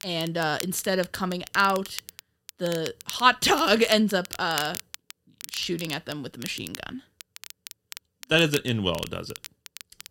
and uh, instead of coming out, the hot dog ends up. Uh, shooting at them with the machine gun that doesn't end well does it